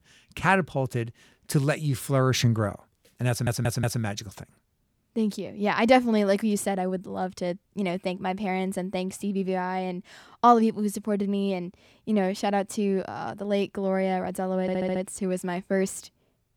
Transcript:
catapulted to let you flourish and grow. And that's a magical thing. Thank you. Yeah, I definitely, like you said, I would love to, you know, thank my parents and thank CBBI and all the people who supported me. And, you know, shout out to uh, the late Gloria Radzelowitz, who was my first